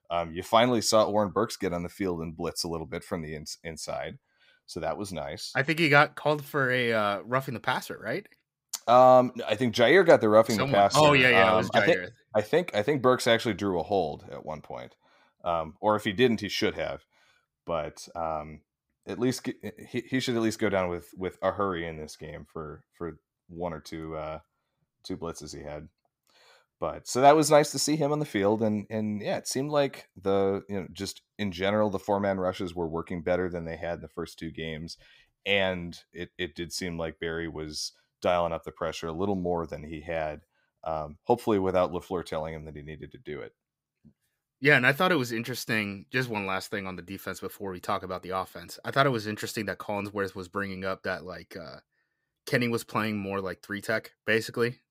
Um, you finally saw Warren burks get on the field and blitz a little bit from the in- inside so that was nice i think he got called for a uh, roughing the passer right um, i think jair got the roughing so the passer oh yeah yeah um, it was jair I think, I think i think burks actually drew a hold at one point um, or if he didn't he should have but um, at least he, he should at least go down with with a hurry in this game for for one or two uh, two blitzes he had but so that was nice to see him on the field. And and yeah, it seemed like the, you know, just in general, the four man rushes were working better than they had in the first two games. And it, it did seem like Barry was dialing up the pressure a little more than he had, um, hopefully without LeFleur telling him that he needed to do it. Yeah. And I thought it was interesting. Just one last thing on the defense before we talk about the offense. I thought it was interesting that Collinsworth was bringing up that, like, uh... Kenny was playing more like three tech basically